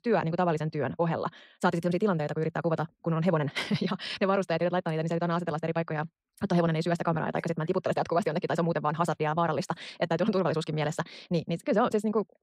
työ niinku tavallisen työn ohella. Saati sitten sellaisia tilanteita, kun yrittää kuvata kun on hevonen ja ne varustajat, tiedät laittaa niitä, niin se ei aina asetella sitä eri paikkoja, että hevonen ei syö sitä kameraa, tai sitten mä en tiputtele sitä jatkuvasti jonnekin, tai se on muuten vaan hazardia ja vaarallista, että täytyy olla turvallisuuskin mielessä. Niin, niin, kyllä se on, siis niin kuin,